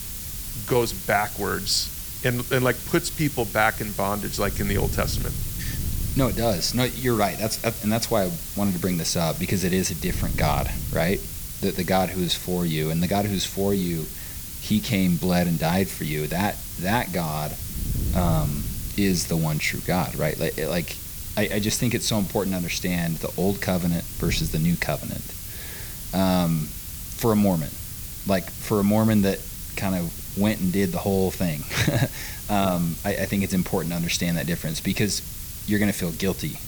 goes backwards and, and like puts people back in bondage, like in the Old Testament. No, it does. No, you're right. That's and that's why I wanted to bring this up because it is a different God, right? the, the God who is for you and the God who's for you, He came, bled, and died for you. That that God um, is the one true God, right? Like, like I, I just think it's so important to understand the Old Covenant versus the New Covenant um for a mormon like for a mormon that kind of went and did the whole thing um I, I think it's important to understand that difference because you're going to feel guilty